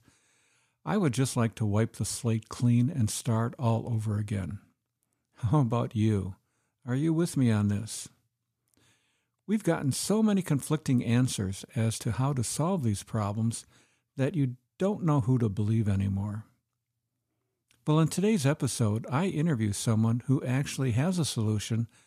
I would just like to wipe the slate clean and start all over again. How about you? Are you with me on this? We've gotten so many conflicting answers as to how to solve these problems that you don't know who to believe anymore. Well, in today's episode, I interview someone who actually has a solution